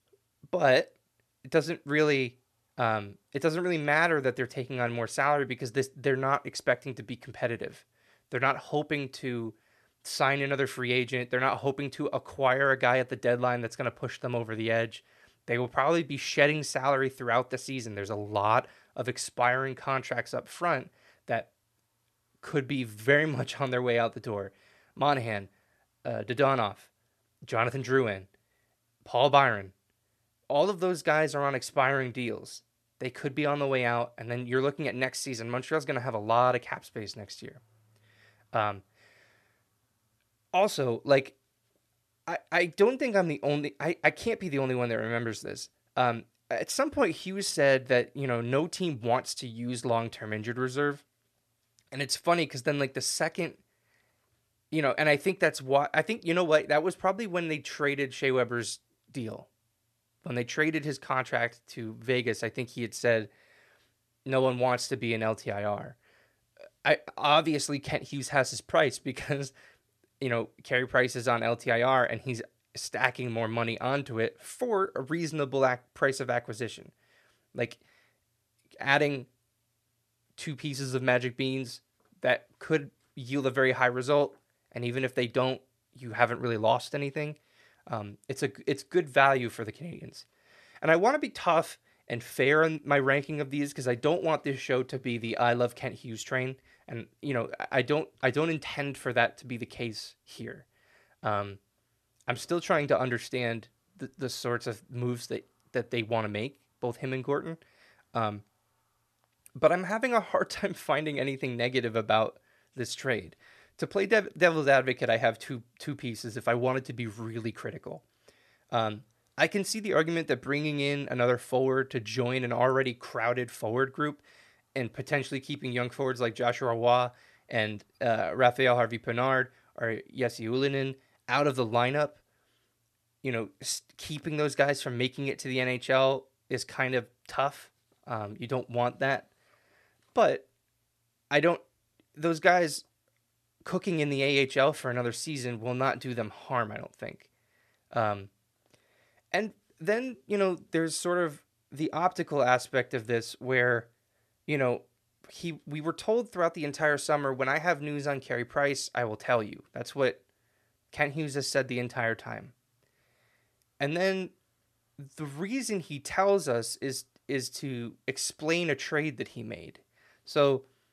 but it doesn't really, um, it doesn't really matter that they're taking on more salary because this, they're not expecting to be competitive. They're not hoping to sign another free agent. They're not hoping to acquire a guy at the deadline that's going to push them over the edge. They will probably be shedding salary throughout the season. There's a lot of expiring contracts up front that could be very much on their way out the door. Monahan, uh, Dodonoff, Jonathan Druin, Paul Byron, all of those guys are on expiring deals. They could be on the way out, and then you're looking at next season. Montreal's going to have a lot of cap space next year. Um, also, like. I don't think I'm the only I, I can't be the only one that remembers this. Um, at some point Hughes said that, you know, no team wants to use long-term injured reserve. And it's funny, because then like the second, you know, and I think that's why I think, you know what? That was probably when they traded Shea Weber's deal. When they traded his contract to Vegas, I think he had said, No one wants to be an LTIR. I obviously Kent Hughes has his price because You know, carry prices on LTIR, and he's stacking more money onto it for a reasonable ac- price of acquisition. Like adding two pieces of magic beans that could yield a very high result, and even if they don't, you haven't really lost anything. Um, it's a it's good value for the Canadians. And I want to be tough and fair in my ranking of these because I don't want this show to be the "I love Kent Hughes" train. And you know, I don't, I don't intend for that to be the case here. Um, I'm still trying to understand the, the sorts of moves that, that they want to make, both him and Gorton. Um, but I'm having a hard time finding anything negative about this trade. To play De- devil's advocate, I have two two pieces. If I wanted to be really critical, um, I can see the argument that bringing in another forward to join an already crowded forward group. And potentially keeping young forwards like Joshua Waugh and uh, Raphael Harvey Pernard or Yasi Ulinen out of the lineup, you know, st- keeping those guys from making it to the NHL is kind of tough. Um, you don't want that, but I don't. Those guys cooking in the AHL for another season will not do them harm. I don't think. Um, and then you know, there's sort of the optical aspect of this where. You know, he. We were told throughout the entire summer, when I have news on Kerry Price, I will tell you. That's what Kent Hughes has said the entire time. And then, the reason he tells us is, is to explain a trade that he made. So,